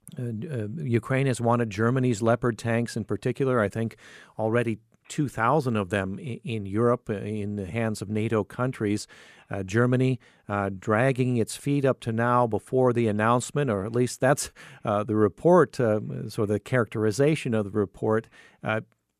Ukraine has wanted Germany's Leopard tanks, in particular. I think already. 2,000 of them in Europe in the hands of NATO countries. Uh, Germany uh, dragging its feet up to now before the announcement, or at least that's uh, the report, uh, sort of the characterization of the report.